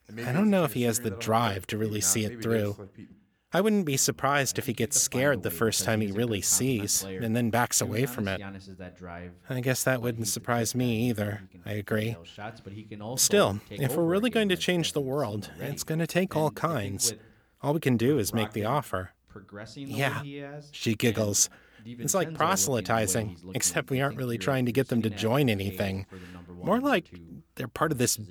I don't know if he has the drive to really see it through. I wouldn't be surprised if he gets scared the first time he really sees, and then backs away from it. I guess that wouldn't surprise me either, I agree. Still, if we're really going to change the world, it's going to take all kinds. All we can do is make the offer. Yeah, she giggles. It's like proselytizing, except we aren't really trying to get them to join anything. More like they're part of this